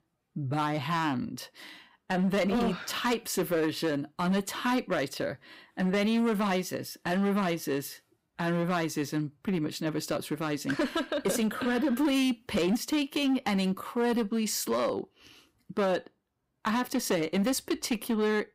by hand and then oh. he types a version on a typewriter and then he revises and revises and revises and pretty much never stops revising it's incredibly painstaking and incredibly slow but i have to say in this particular